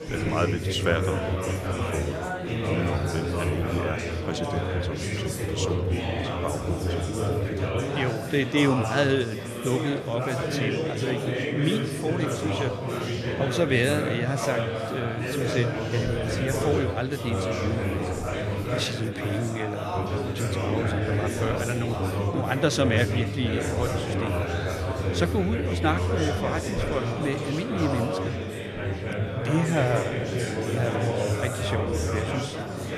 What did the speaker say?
er det meget svært at, at få viden om, hvem han egentlig er, præsidenten som, som person, altså baggrund og så videre. Ikke? Fordi... Jo, det, det er jo meget lukket op at, ja. til til. Altså, min fordel, synes jeg, har jo så været, at jeg har sagt øh, til mig selv, at, altså jeg får jo aldrig det interview med med Xi Jinping eller uh, Hu som der var før, eller nogle, andre, som er virkelig højt i systemet. Så gå ud og snak med forretningsfolk, med almindelige mennesker. Og det har, det har været rigtig sjovt. Så jeg synes,